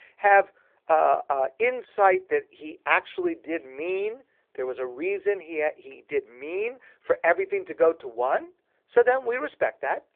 have uh, uh, insight that he actually did mean, there was a reason he, ha- he did mean for everything to go to one, so then we respect that.